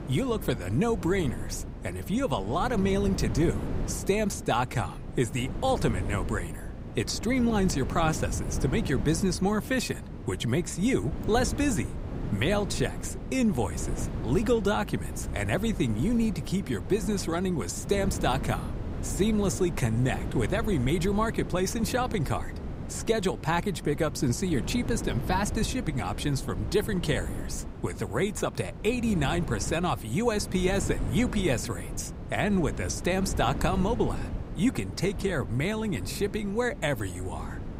you look for the no brainers and if you have a lot of mailing to do stamps.com is the ultimate no brainer it streamlines your processes to make your business more efficient which makes you less busy Mail checks, invoices, legal documents, and everything you need to keep your business running with Stamps.com. Seamlessly connect with every major marketplace and shopping cart. Schedule package pickups and see your cheapest and fastest shipping options from different carriers. With rates up to 89% off USPS and UPS rates. And with the Stamps.com mobile app, you can take care of mailing and shipping wherever you are.